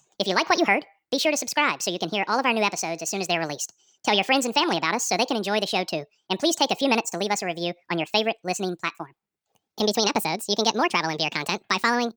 If you like what you heard, be sure to subscribe so you can hear all of our new episodes as soon as they're released. Tell your friends and family about us so they can enjoy the show too and please take a few minutes to leave us a review on your favorite listening platform in between episodes you can get more travel and beer content by following